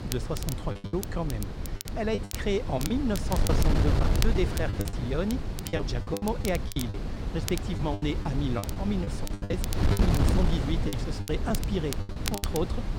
de 63 kg quand même. Elle a été créée en 1962 par deux des frères Castiglioni, Pierre Giacomo et Achille, respectivement nés à Milan en 1913 et 1918 et ils se seraient inspirés entre autres